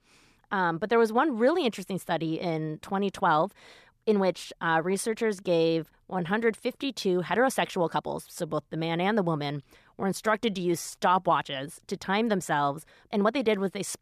Um, but there was one really interesting study in 2012 in which uh, researchers gave 152 heterosexual couples, so both the man and the woman were instructed to use stopwatches to time themselves. And what they did was they